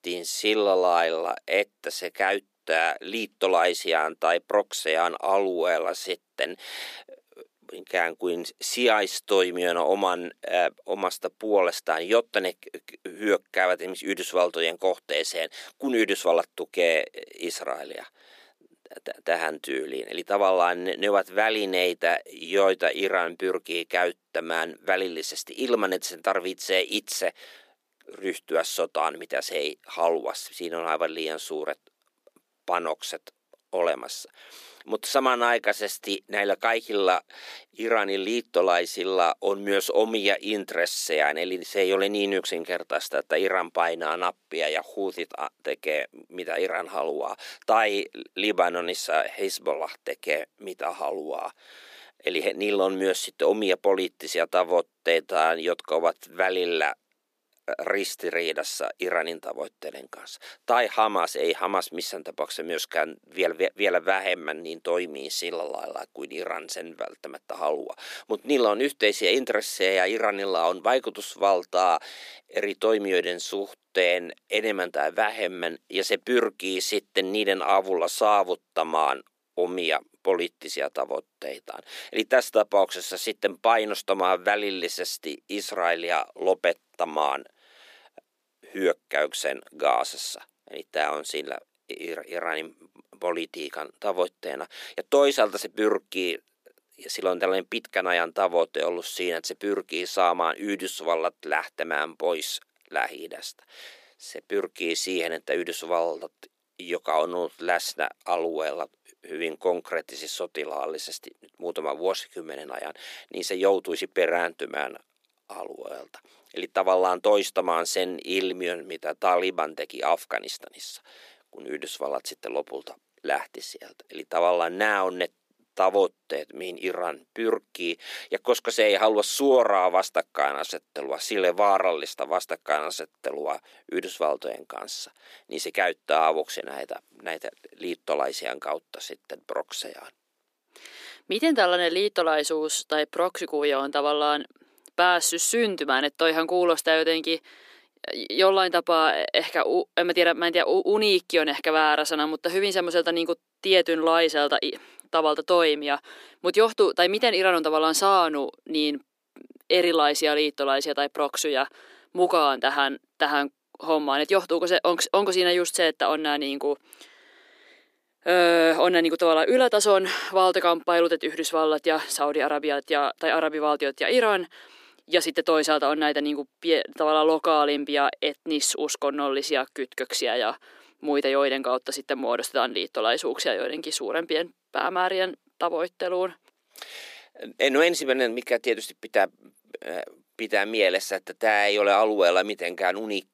sillä lailla, että se käyttää liittolaisiaan tai proksejaan alueella sitten ikään kuin sijaistoimijana oman, äh, omasta puolestaan, jotta ne hyökkäävät esimerkiksi Yhdysvaltojen kohteeseen, kun Yhdysvallat tukee Israelia. Tähän tyyliin. Eli tavallaan ne ovat välineitä, joita Iran pyrkii käyttämään välillisesti ilman, että sen tarvitsee itse ryhtyä sotaan, mitä se ei halua. Siinä on aivan liian suuret panokset olemassa. Mutta samanaikaisesti näillä kaikilla Iranin liittolaisilla on myös omia intressejään. Eli se ei ole niin yksinkertaista, että Iran painaa nappia ja huutit tekee mitä Iran haluaa. Tai Libanonissa Hezbollah tekee mitä haluaa. Eli he, niillä on myös sitten omia poliittisia tavoitteitaan, jotka ovat välillä. Ristiriidassa Iranin tavoitteiden kanssa. Tai Hamas ei Hamas missään tapauksessa myöskään vielä vähemmän niin toimii sillä lailla kuin Iran sen välttämättä haluaa. Mutta niillä on yhteisiä intressejä ja Iranilla on vaikutusvaltaa eri toimijoiden suhteen enemmän tai vähemmän ja se pyrkii sitten niiden avulla saavuttamaan omia. Poliittisia tavoitteitaan. Eli tässä tapauksessa sitten painostamaan välillisesti Israelia lopettamaan hyökkäyksen Gaasassa. Eli tämä on sillä Iranin politiikan tavoitteena. Ja toisaalta se pyrkii, ja silloin tällainen pitkän ajan tavoite ollut siinä, että se pyrkii saamaan Yhdysvallat lähtemään pois lähi Se pyrkii siihen, että Yhdysvallat, joka on ollut läsnä alueella, hyvin konkreettisesti sotilaallisesti nyt muutaman vuosikymmenen ajan, niin se joutuisi perääntymään alueelta. Eli tavallaan toistamaan sen ilmiön, mitä Taliban teki Afganistanissa, kun Yhdysvallat sitten lopulta lähti sieltä. Eli tavallaan nämä on ne tavoitteet, mihin Iran pyrkii. Ja koska se ei halua suoraa vastakkainasettelua, sille vaarallista vastakkainasettelua Yhdysvaltojen kanssa, niin se käyttää avuksi näitä, näitä liittolaisiaan kautta sitten proksejaan. Miten tällainen liittolaisuus tai proksikuuja on tavallaan päässyt syntymään? Että toihan kuulostaa jotenkin jollain tapaa ehkä, en mä tiedä, mä en tiedä, uniikki on ehkä väärä sana, mutta hyvin semmoiselta niin tietynlaiselta tavalta toimia. Mutta johtuu, tai miten Iran on tavallaan saanut niin erilaisia liittolaisia tai proksuja mukaan tähän, tähän hommaan, että johtuuko se, onks, onko siinä just se, että on nämä niin öö, niin tavallaan ylätason valtakamppailut, että Yhdysvallat ja Saudi-Arabiat ja, tai Arabivaltiot ja Iran, ja sitten toisaalta on näitä niin kuin tavallaan lokaalimpia etnis-uskonnollisia kytköksiä ja muita, joiden kautta sitten muodostetaan liittolaisuuksia joidenkin suurempien päämäärien tavoitteluun. En no ensimmäinen, mikä tietysti pitää pitää mielessä, että tämä ei ole alueella mitenkään